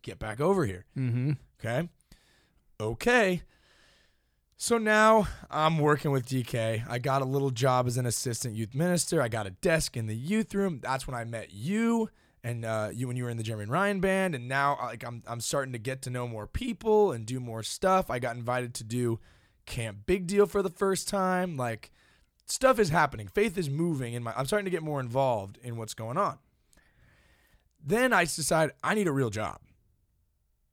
Get back over here. Mm hmm. Okay. okay. So now I'm working with DK. I got a little job as an assistant youth minister. I got a desk in the youth room. That's when I met you and uh, you when you were in the Jeremy Ryan band. And now like, I'm, I'm starting to get to know more people and do more stuff. I got invited to do Camp Big Deal for the first time. Like, stuff is happening. Faith is moving. And I'm starting to get more involved in what's going on. Then I decide I need a real job